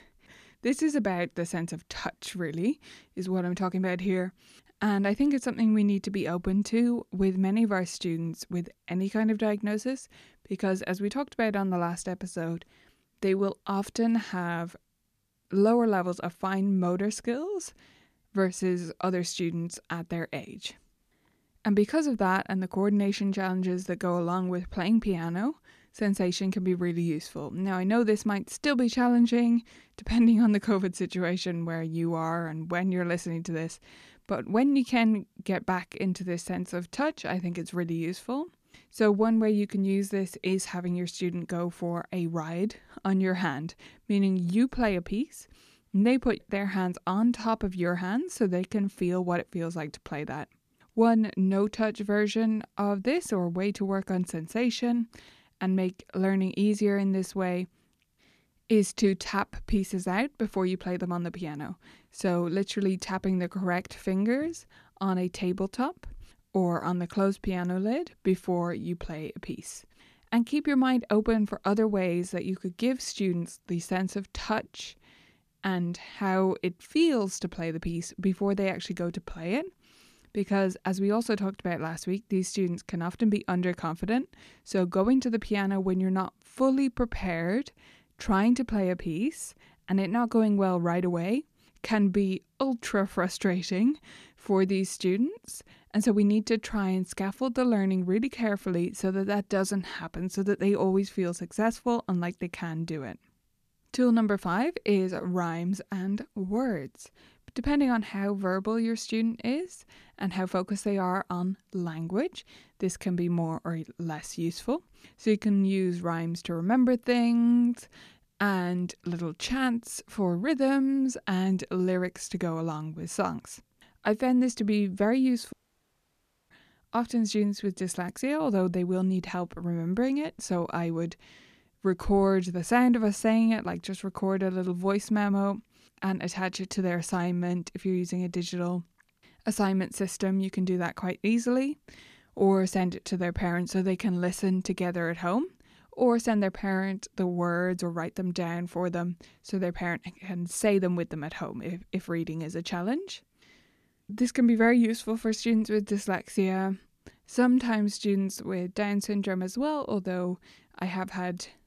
this is about the sense of touch really is what I'm talking about here and I think it's something we need to be open to with many of our students with any kind of diagnosis because as we talked about on the last episode they will often have lower levels of fine motor skills. Versus other students at their age. And because of that and the coordination challenges that go along with playing piano, sensation can be really useful. Now, I know this might still be challenging depending on the COVID situation where you are and when you're listening to this, but when you can get back into this sense of touch, I think it's really useful. So, one way you can use this is having your student go for a ride on your hand, meaning you play a piece. And they put their hands on top of your hands so they can feel what it feels like to play that. One no touch version of this, or way to work on sensation and make learning easier in this way, is to tap pieces out before you play them on the piano. So, literally, tapping the correct fingers on a tabletop or on the closed piano lid before you play a piece. And keep your mind open for other ways that you could give students the sense of touch. And how it feels to play the piece before they actually go to play it. Because, as we also talked about last week, these students can often be underconfident. So, going to the piano when you're not fully prepared, trying to play a piece and it not going well right away can be ultra frustrating for these students. And so, we need to try and scaffold the learning really carefully so that that doesn't happen, so that they always feel successful and like they can do it. Tool number 5 is rhymes and words. Depending on how verbal your student is and how focused they are on language, this can be more or less useful. So you can use rhymes to remember things and little chants for rhythms and lyrics to go along with songs. I find this to be very useful often students with dyslexia, although they will need help remembering it, so I would Record the sound of us saying it, like just record a little voice memo and attach it to their assignment. If you're using a digital assignment system, you can do that quite easily, or send it to their parents so they can listen together at home, or send their parent the words or write them down for them so their parent can say them with them at home if, if reading is a challenge. This can be very useful for students with dyslexia, sometimes students with Down syndrome as well, although I have had.